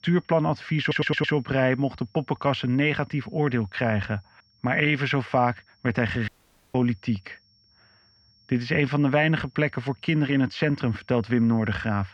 op rij mochten poppenkast een negatief oordeel krijgen. Maar even zo vaak werd hij gered politiek. Dit is een van de weinige plekken voor kinderen in het centrum, vertelt Wim Noordegraaf.